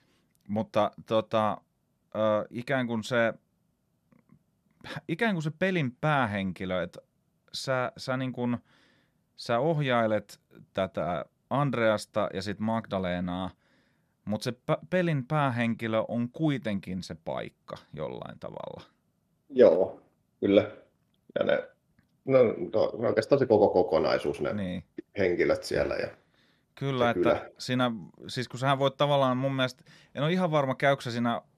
Mutta tota, ikään, kuin se, ikään kuin se pelin päähenkilö, että sä, sä, niin kuin, sä ohjailet tätä Andreasta ja sitten Magdalenaa, mutta se pelin päähenkilö on kuitenkin se paikka jollain tavalla. Joo, kyllä. Ja ne, no, no, oikeastaan se koko kokonaisuus, ne niin. henkilöt siellä. Ja, Kyllä, ja että kyllä. sinä, siis kun sä voit tavallaan mun mielestä, en ole ihan varma käykö sinä